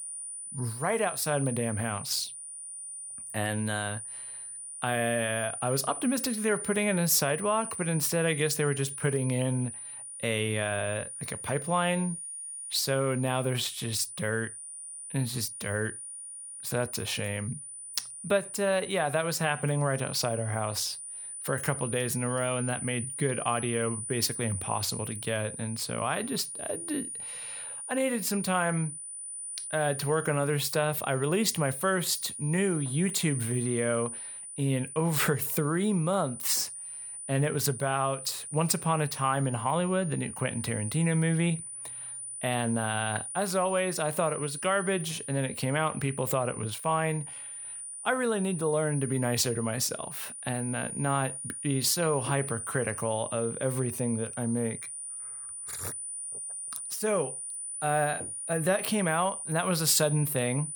right outside my damn house, and. Uh, uh I, I was optimistic that they were putting in a sidewalk but instead I guess they were just putting in a uh, like a pipeline so now there's just dirt and it's just dirt so that's a shame. But uh, yeah that was happening right outside our house for a couple of days in a row and that made good audio basically impossible to get and so I just I, did, I needed some time uh, to work on other stuff. I released my first new YouTube video in over three months, and it was about Once Upon a Time in Hollywood, the new Quentin Tarantino movie. And uh, as always, I thought it was garbage, and then it came out, and people thought it was fine. I really need to learn to be nicer to myself and uh, not be so hypercritical of everything that I make. So uh, that came out, and that was a sudden thing.